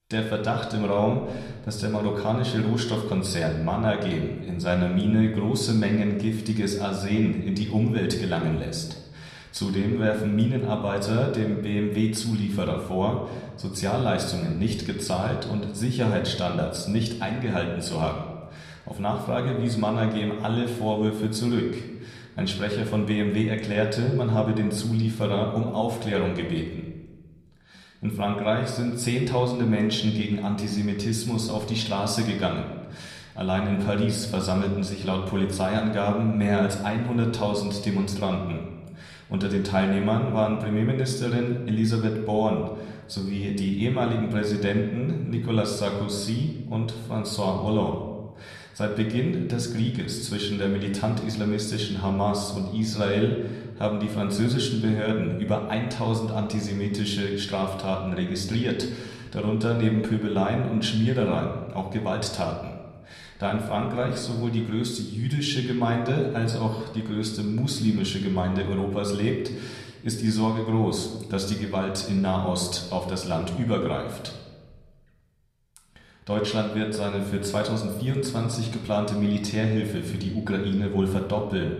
der Verdacht im Raum, dass der marokkanische Rohstoffkonzern Managem in seiner Mine große Mengen giftiges Arsen in die Umwelt gelangen lässt. Zudem werfen Minenarbeiter dem BMW Zulieferer vor, Sozialleistungen nicht gezahlt und Sicherheitsstandards nicht eingehalten zu haben. Auf Nachfrage wies gegen alle Vorwürfe zurück. Ein Sprecher von BMW erklärte, man habe den Zulieferer um Aufklärung gebeten. In Frankreich sind zehntausende Menschen gegen Antisemitismus auf die Straße gegangen. Allein in Paris versammelten sich laut Polizeiangaben mehr als 100.000 Demonstranten. Unter den Teilnehmern waren Premierministerin Elisabeth Bourne sowie die ehemaligen Präsidenten Nicolas Sarkozy und François Hollande. Seit Beginn des Krieges zwischen der militant-islamistischen Hamas und Israel haben die französischen Behörden über 1000 antisemitische Straftaten registriert, darunter neben Pöbeleien und Schmierereien auch Gewalttaten. Da in Frankreich sowohl die größte jüdische Gemeinde als auch die größte muslimische Gemeinde Europas lebt, ist die Sorge groß, dass die Gewalt in Nahost auf das Land übergreift. Deutschland wird seine für 2024 geplante Militärhilfe für die Ukraine wohl verdoppeln.